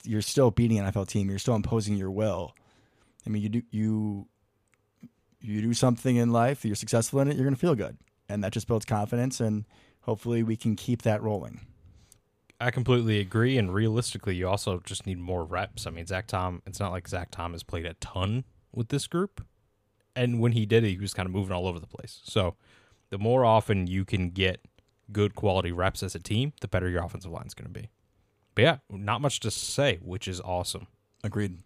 you're still beating an NFL team, you're still imposing your will. I mean, you do you you do something in life, you're successful in it, you're going to feel good. And that just builds confidence and hopefully we can keep that rolling i completely agree and realistically you also just need more reps i mean zach tom it's not like zach tom has played a ton with this group and when he did he was kind of moving all over the place so the more often you can get good quality reps as a team the better your offensive line is going to be but yeah not much to say which is awesome agreed